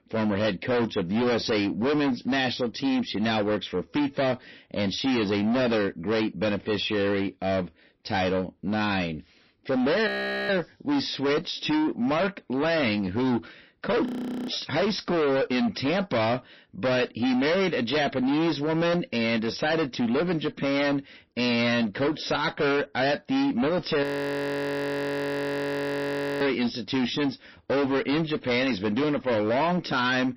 former head coach of the USA women's national team. She now works for FIFA, and she is another great beneficiary of Title IX. From there, we switch to Mark Lang, who coached high school in Tampa. But he married a Japanese woman and decided to live in Japan and coach soccer at the military institutions over in Japan. He's been doing it for a long time,